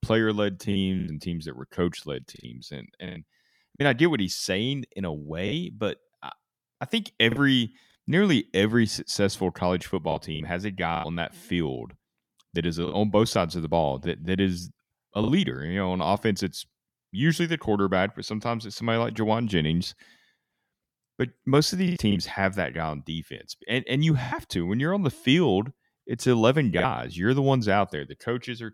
player led teams and teams that were coach led teams, and and I mean, I get what he's saying in a way, but I, I think every, nearly every successful college football team has a guy on that field that is on both sides of the ball that that is a leader. You know, on offense, it's usually the quarterback, but sometimes it's somebody like Jawan Jennings." but most of these teams have that guy on defense and and you have to when you're on the field it's 11 guys you're the ones out there the coaches are